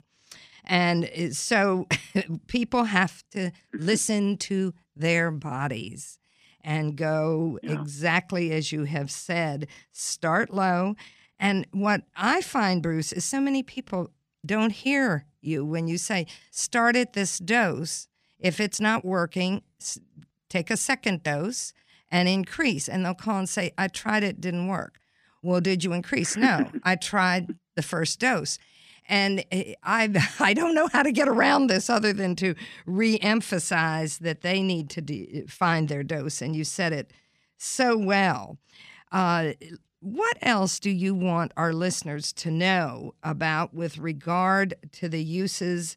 And so people have to listen to their bodies and go yeah. exactly as you have said. Start low. And what I find, Bruce, is so many people don't hear you when you say, Start at this dose. If it's not working, take a second dose and increase. And they'll call and say, I tried it, didn't work. Well, did you increase? No, I tried the first dose. And I've, I don't know how to get around this other than to re emphasize that they need to de- find their dose. And you said it so well. Uh, what else do you want our listeners to know about with regard to the uses